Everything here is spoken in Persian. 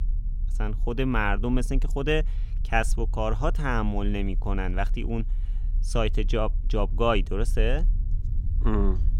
مثلا خود مردم مثل که خود کسب و کارها تحمل نمی کنن. وقتی اون سایت جاب جابگای درسته؟